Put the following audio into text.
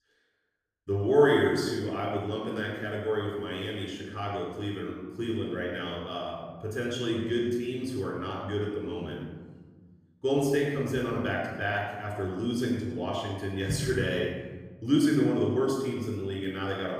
The Warriors, who I would lump in that category with Miami, Chicago, Cleveland, Cleveland right now, uh, potentially good teams who are not good at the moment. Golden State comes in on a back to back after losing to Washington yesterday, losing to one of the worst teams in the league. And now they got to